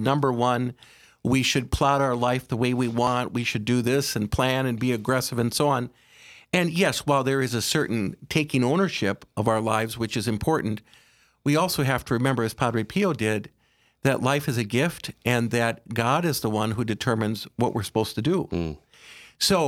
number one. We should plot our life the way we want. We should do this and plan and be aggressive and so on. And yes, while there is a certain taking ownership of our lives, which is important, we also have to remember, as Padre Pio did, that life is a gift and that God is the one who determines what we're supposed to do. Mm. So,